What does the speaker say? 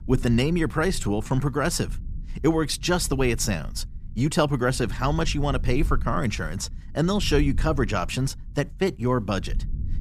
with the Name Your Price tool from Progressive. It works just the way it sounds. You tell Progressive how much you want to pay for car insurance, and they'll show you coverage options that fit your budget.